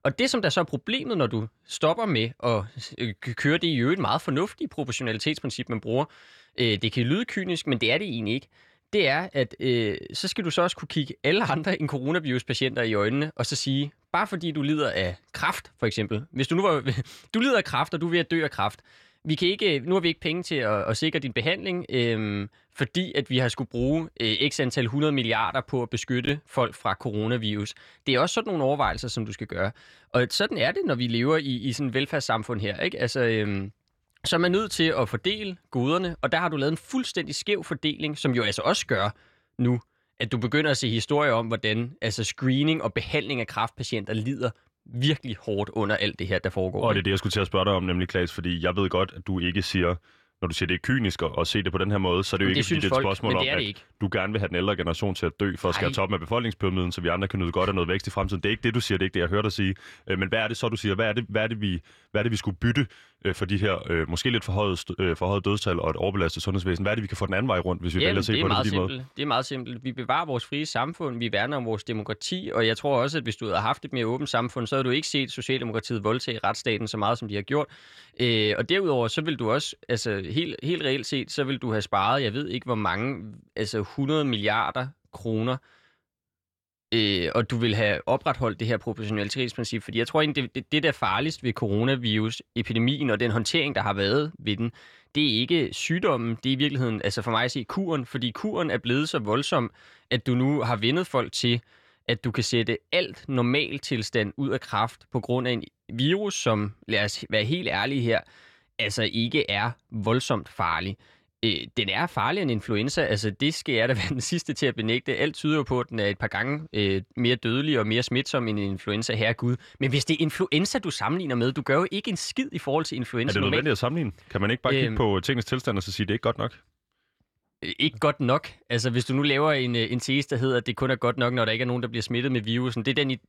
Og det, som der så er problemet, når du stopper med at køre det i øvrigt meget fornuftige proportionalitetsprincip, man bruger, det kan lyde kynisk, men det er det egentlig ikke, det er, at så skal du så også kunne kigge alle andre end coronavirus-patienter i øjnene og så sige, bare fordi du lider af kraft for eksempel, hvis du nu var. Du lider af kraft, og du er ved at dø af kraft vi kan ikke, nu har vi ikke penge til at, at sikre din behandling, øh, fordi at vi har skulle bruge øh, x antal 100 milliarder på at beskytte folk fra coronavirus. Det er også sådan nogle overvejelser, som du skal gøre. Og sådan er det, når vi lever i, i sådan et velfærdssamfund her. Ikke? Altså, øh, så er man nødt til at fordele goderne, og der har du lavet en fuldstændig skæv fordeling, som jo altså også gør nu, at du begynder at se historier om, hvordan altså screening og behandling af kraftpatienter lider virkelig hårdt under alt det her, der foregår. Og det er det, jeg skulle til at spørge dig om, nemlig, Klaas, fordi jeg ved godt, at du ikke siger, når du siger, at det er kynisk og at se det på den her måde, så er det, men det jo ikke fordi, folk, det er et spørgsmål det er om, det at du gerne vil have den ældre generation til at dø for at skære toppen med befolkningspyramiden, så vi andre kan nyde godt af noget vækst i fremtiden. Det er ikke det, du siger, det er ikke det, jeg hørte dig sige. Men hvad er det så, du siger, hvad er det, hvad er det, vi, hvad er det vi skulle bytte for de her øh, måske lidt høje øh, dødstal og et overbelastet sundhedsvæsen. Hvad er det, vi kan få den anden vej rundt, hvis vi Jamen, vælger sig, at se på meget det på de måde? Det er meget simpelt. Vi bevarer vores frie samfund, vi værner om vores demokrati, og jeg tror også, at hvis du havde haft et mere åbent samfund, så havde du ikke set Socialdemokratiet voldtage retsstaten så meget, som de har gjort. Æ, og derudover, så vil du også, altså helt, helt reelt set, så vil du have sparet, jeg ved ikke hvor mange, altså 100 milliarder kroner, Øh, og du vil have opretholdt det her proportionalitetsprincip, fordi jeg tror egentlig, at det, det, det der farligst ved coronavirus, epidemien og den håndtering, der har været ved den, det er ikke sygdommen, det er i virkeligheden, altså for mig at sige kuren, fordi kuren er blevet så voldsom, at du nu har vundet folk til, at du kan sætte alt normaltilstand ud af kraft på grund af en virus, som, lad os være helt ærlige her, altså ikke er voldsomt farlig. Den er farlig en influenza, altså det skal jeg da være den sidste til at benægte. Alt tyder jo på, at den er et par gange mere dødelig og mere smitsom end en influenza, gud. Men hvis det er influenza, du sammenligner med, du gør jo ikke en skid i forhold til influenza. Er det nødvendigt at sammenligne? Kan man ikke bare kigge øh, på tingens tilstand og så sige, at det ikke er godt nok? Ikke godt nok? Altså hvis du nu laver en, en tese, der hedder, at det kun er godt nok, når der ikke er nogen, der bliver smittet med virusen. Det er den